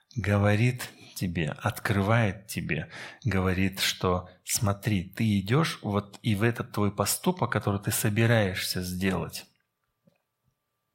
говорит тебе, открывает тебе, говорит, что смотри, ты идешь вот и в этот твой поступок, который ты собираешься сделать.